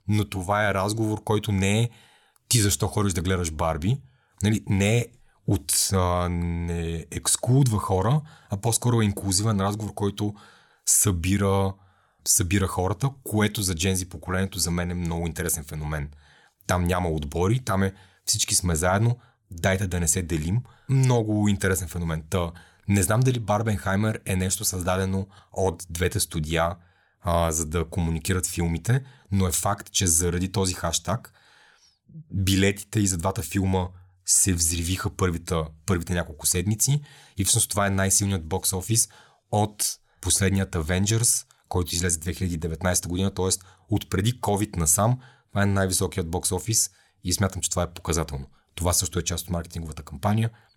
но това е разговор, който не е: Ти защо ходиш да гледаш Барби. Нали, не е от е в хора, а по-скоро е инклюзивен разговор, който събира събира хората, което за джензи поколението за мен е много интересен феномен. Там няма отбори, там е всички сме заедно, дайте да не се делим. Много интересен феномен. Тъл. не знам дали Барбенхаймер е нещо създадено от двете студия, а, за да комуникират филмите, но е факт, че заради този хаштаг билетите и за двата филма се взривиха първите, първите няколко седмици и всъщност това е най-силният бокс офис от последният Avengers, който излезе 2019 година, т.е. от преди COVID насам, това е най-високият бокс офис и смятам, че това е показателно. Това също е част от маркетинговата кампания